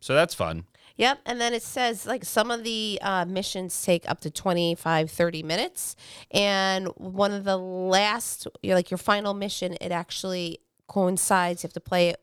So, that's fun. Yep. And then it says like some of the uh, missions take up to 25, 30 minutes. And one of the last, you're like your final mission, it actually. Coincides. You have to play it